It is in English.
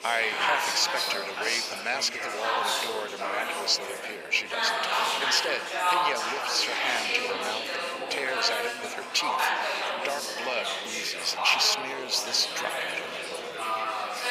I half expect her to wave the mask at the wall and a door to miraculously appear. She doesn't. Instead, Pena lifts her hand to her mouth and tears at it with her teeth. Dark blood oozes, and she smears this droplet on the wall.